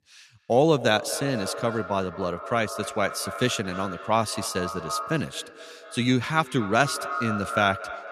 All of that sin is covered by the blood of Christ. That's why it's sufficient. And on the cross, he says that it's finished. So you have to rest in the fact